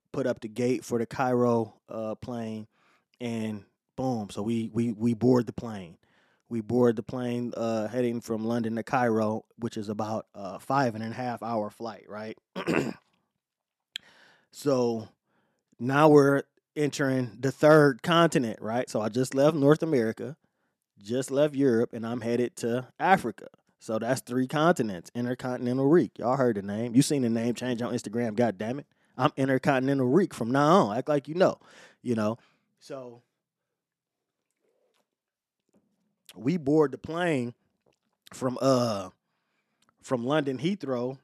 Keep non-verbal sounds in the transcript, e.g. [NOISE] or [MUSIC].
put up the gate for the Cairo uh, plane, and boom! So we we, we board the plane we board the plane uh, heading from london to cairo which is about a uh, five and a half hour flight right [CLEARS THROAT] so now we're entering the third continent right so i just left north america just left europe and i'm headed to africa so that's three continents intercontinental reek y'all heard the name you seen the name change on instagram god damn it. i'm intercontinental reek from now on act like you know you know so we board the plane from uh from London Heathrow